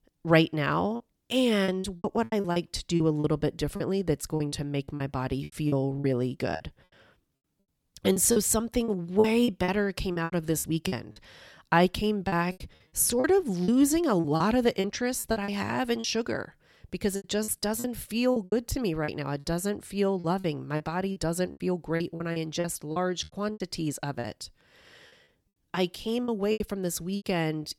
right now and what would i like to do a little bit differently that's going to make my body feel really good. And so something way better came out of this weekend. I came back sort of losing a lot of the interest that I have in sugar because it just doesn't feel good to me right now. It doesn't feel loving. My body doesn't feel great when I ingest large quantities of it. I came away from this weekend